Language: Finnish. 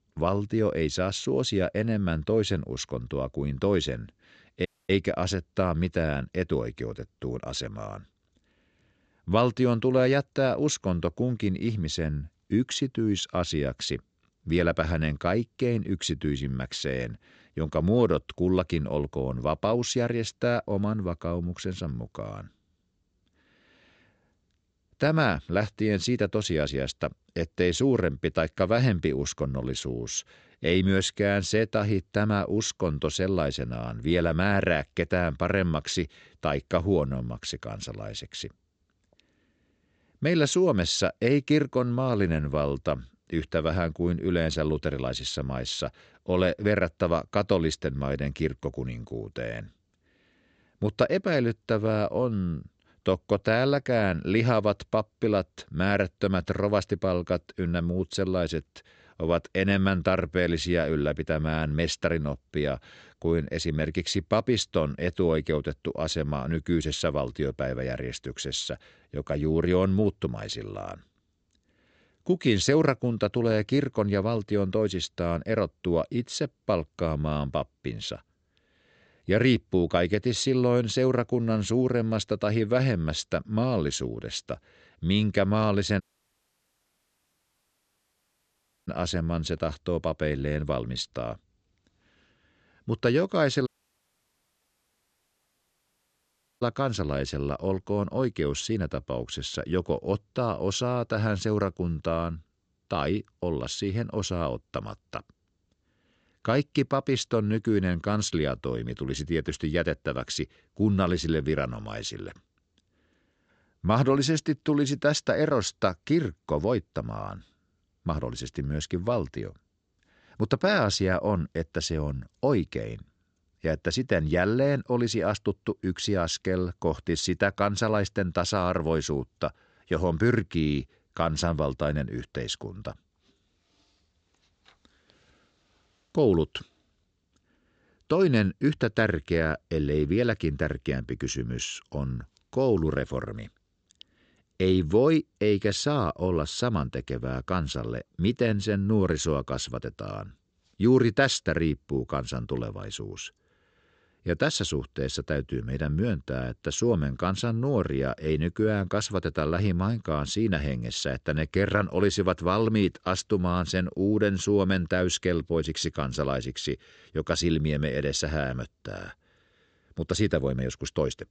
valtio ei saa suosia enemmän toisen uskontoa kuin toisen, eikä asettaa mitään etuoikeutettuun asemaan. Valtion tulee jättää uskonto kunkin ihmisen yksityisasiaksi, vieläpä hänen kaikkein yksityisimmäkseen, jonka muodot kullakin olkoon vapaus järjestää oman vakaumuksensa mukaan. Tämä lähtien siitä tosiasiasta, ettei suurempi taikka vähempi uskonnollisuus, ei myöskään se tahi tämä uskonto sellaisenaan vielä määrää ketään paremmaksi taikka huonommaksi kansalaiseksi. Meillä Suomessa ei kirkon maallinen valta yhtä vähän kuin yleensä luterilaisissa maissa, ole verrattava katolisten maiden kirkkokuninkuuteen. Mutta epäilyttävää on, tokko täälläkään lihavat pappilat, määrättömät rovastipalkat ynnä muut sellaiset ovat enemmän tarpeellisia ylläpitämään mestarinoppia kuin esimerkiksi papiston etuoikeutettu asema nykyisessä valtiopäiväjärjestyksessä, joka juuri on muuttumaisillaan. Kukin seurakunta tulee kirkon ja valtion toisistaan erottua itse palkkaamaan pappinsa. Ja riippuu kaiketi silloin seurakunnan suuremmasta tai vähemmästä maallisuudesta, minkä maallisen aseman se tahtoo papeilleen valmistaa. Mutta jokaisella kansalaisella olkoon oikeus siinä tapauksessa joko ottaa osaa tähän seurakuntaan tai olla siihen osaa ottamatta. Kaikki papiston nykyinen kansliatoimi tulisi tietysti jätettäväksi kunnallisille viranomaisille. Mahdollisesti tulisi tästä erosta kirkko voittamaan, mahdollisesti myöskin valtio. Mutta pääasia on, että se on oikein ja että siten jälleen olisi astuttu yksi askel kohti sitä kansalaisten tasa-arvoisuutta, johon pyrkii kansanvaltainen yhteiskunta. Koulut. Toinen yhtä tärkeä, ellei vieläkin tärkeämpi kysymys on koulureformi. Ei voi eikä saa olla samantekevää kansalle, miten sen nuorisoa kasvatetaan. Juuri tästä riippuu kansan tulevaisuus. Ja tässä suhteessa täytyy meidän myöntää, että Suomen kansan nuoria ei nykyään kasvateta lähimainkaan siinä hengessä, että ne kerran olisivat valmiit astumaan sen uuden Suomen täyskelpoisiksi kansalaisiksi, joka silmiemme edessä häämöttää. Mutta siitä voimme joskus toiste